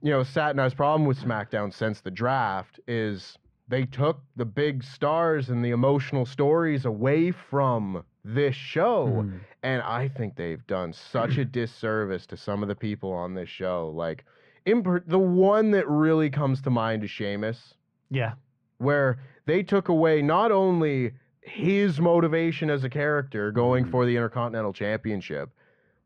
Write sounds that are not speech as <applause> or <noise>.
know, Satan's problem with SmackDown since the draft is they took the big stars and the emotional stories away from this show. Mm. And I think they've done such a <clears throat> disservice to some of the people on this show. Like in, the one that really comes to mind is Seamus. Yeah. Where they took away not only his motivation as a character going mm. for the Intercontinental Championship.